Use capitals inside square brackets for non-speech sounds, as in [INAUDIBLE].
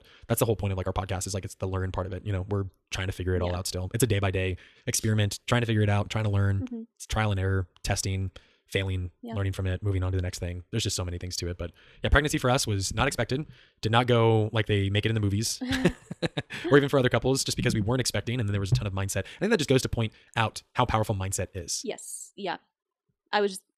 that's the whole point of like our podcast is like it's the learn part of it you know we're trying to figure it all yeah. out still it's a day by day experiment trying to figure it out trying to learn mm-hmm. it's trial and error testing failing yeah. learning from it moving on to the next thing there's just so many things to it but yeah pregnancy for us was not expected did not go like they make it in the movies [LAUGHS] [LAUGHS] or even for other couples, just because we weren't expecting, and then there was a ton of mindset. I think that just goes to point out how powerful mindset is. Yes. Yeah. I was,